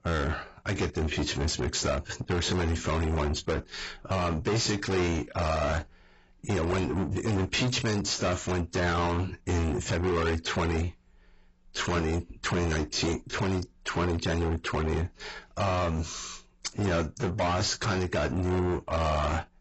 or I get the impeachments mixed up. There were so many phony ones, but um, basically. Uh, you know, when the impeachment stuff went down in february 2020, 2019, 2020, january 20th, um, you know, the boss kind of got new uh